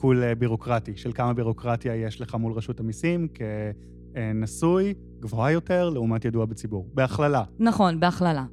בירוקרטי, של כמה בירוקרטיה יש לך מול רשות המיסים כנשוי, גבוהה יותר, לעומת ידוע בציבור. בהכללה. נכון, בהכללה,